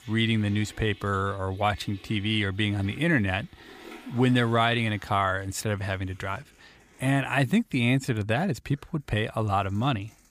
reading the newspaper or watching TV or being on the internet, when they're riding in a car instead of having to drive? And I think the answer to that is people would pay a lot of money.